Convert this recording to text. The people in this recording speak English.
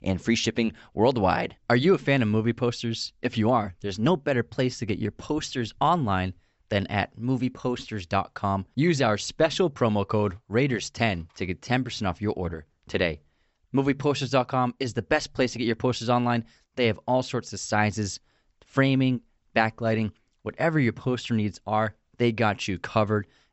and free shipping worldwide. Are you a fan of movie posters? If you are, there's no better place to get your posters online than at movieposters.com. Use our special promo code Raiders10 to get 10% off your order today. Movieposters.com is the best place to get your posters online. They have all sorts of sizes, framing, Backlighting, whatever your poster needs are, they got you covered,